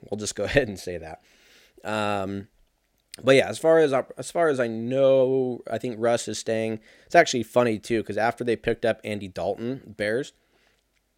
We'll just go ahead and say that. Um but yeah, as far as I, as far as I know, I think Russ is staying. It's actually funny too cuz after they picked up Andy Dalton, Bears